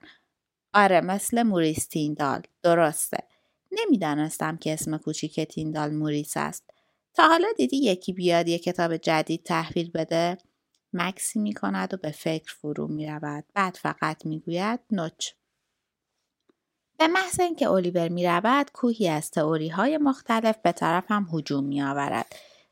آره مثل موریس تیندال. درسته. نمیدانستم که اسم کوچیک تیندال موریس است. تا حالا دیدی یکی بیاد یک کتاب جدید تحویل بده مکسی می کند و به فکر فرو می رود. بعد فقط میگوید گوید نوچ. به محض اینکه الیور می رود کوهی از تئوری های مختلف به طرف هم حجوم می آورد.